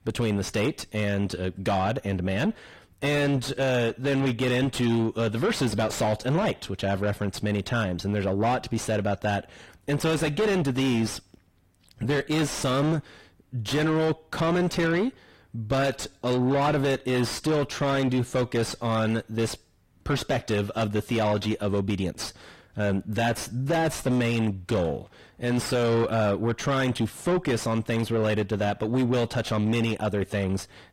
between the state and uh, God and man and uh, then we get into uh, the verses about salt and light which I've referenced many times and there's a lot to be said about that. And so, as I get into these, there is some general commentary, but a lot of it is still trying to focus on this perspective of the theology of obedience. Um, that's, that's the main goal. And so, uh, we're trying to focus on things related to that, but we will touch on many other things.